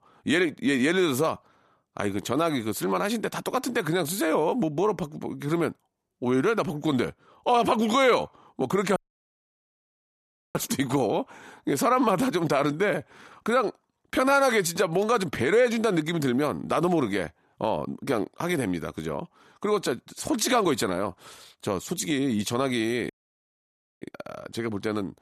예를 예를 들어서 아이 그 전화기 그 쓸만 하신데 다 똑같은데 그냥 쓰세요. 뭐뭐로 바꾸 고 그러면. 오히려, 나 바꿀 건데, 어, 아, 바꿀 거예요! 뭐, 그렇게 할 수도 있고, 사람마다 좀 다른데, 그냥, 편안하게, 진짜, 뭔가 좀 배려해준다는 느낌이 들면, 나도 모르게, 어, 그냥, 하게 됩니다. 그죠? 그리고, 저 솔직한 거 있잖아요. 저, 솔직히, 이 전화기, 제가 볼 때는,